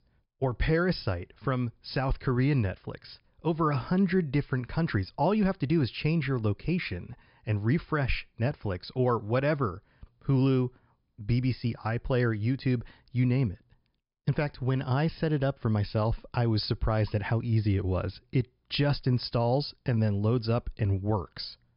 or Parasite from South Korean Netflix, over a hundred different countries. All you have to do is change your location and refresh Netflix or whatever Hulu, BBC iPlayer, YouTube, you name it. In fact, when I set it up for myself, I was surprised at how easy it was. It just installs and then loads up and works.